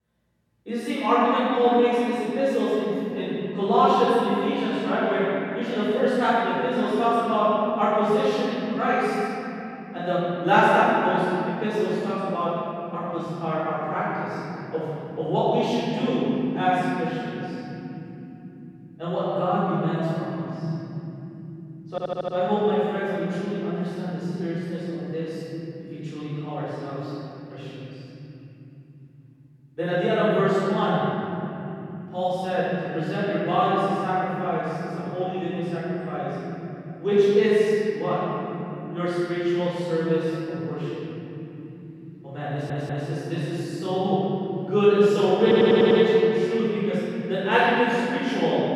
it's the same argument paul makes in his epistles in, in colossians and ephesians right where usually the first half of the epistles talks about our position in christ and the last half of those epistles talks about our, our, our practice of, of what we should do as Christians and what God demands from us. So I hope, my friends, that we truly understand the seriousness of this if we truly call ourselves Christians. Then at the end of verse 1, Paul said, To present your body as a sacrifice, as a holy living sacrifice, which is what? Your spiritual service of worship. Oh man, this is this is so good and so rich in truth because that adjective "spiritual,"